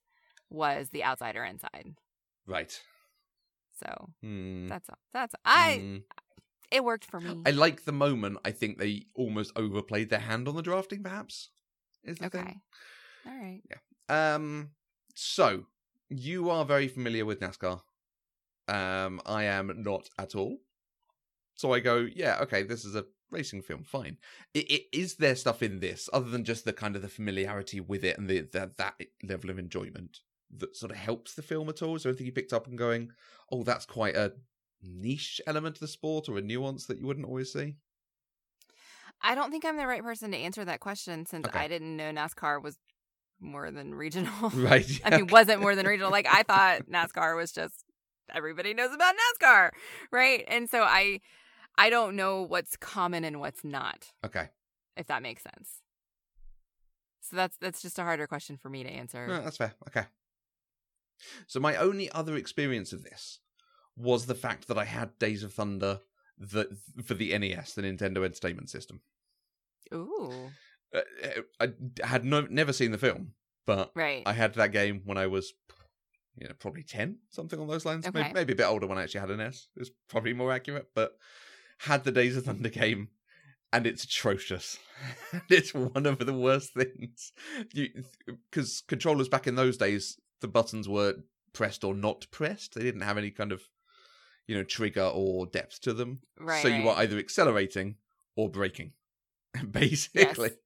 was the outsider inside, right? So mm. that's that's I. Mm. It worked for me. I like the moment. I think they almost overplayed their hand on the drafting, perhaps. Okay, there? all right. Yeah. Um. So you are very familiar with NASCAR. Um. I am not at all. So I go. Yeah. Okay. This is a. Racing film, fine. It, it, is there stuff in this other than just the kind of the familiarity with it and that the, that level of enjoyment that sort of helps the film at all. Is there anything you picked up and going, oh, that's quite a niche element of the sport or a nuance that you wouldn't always see? I don't think I'm the right person to answer that question since okay. I didn't know NASCAR was more than regional. right. Yeah, I mean, okay. wasn't more than regional? like I thought NASCAR was just everybody knows about NASCAR, right? And so I. I don't know what's common and what's not. Okay. If that makes sense. So that's that's just a harder question for me to answer. No, that's fair. Okay. So my only other experience of this was the fact that I had Days of Thunder that, for the NES, the Nintendo Entertainment System. Ooh. Uh, I had no, never seen the film, but right. I had that game when I was you know, probably 10, something on those lines. Okay. Maybe a bit older when I actually had an S. It's probably more accurate, but. Had the days of Thunder Game, and it's atrocious. it's one of the worst things, because controllers back in those days, the buttons were pressed or not pressed. They didn't have any kind of, you know, trigger or depth to them. Right, so right. you were either accelerating or braking, basically. Yes.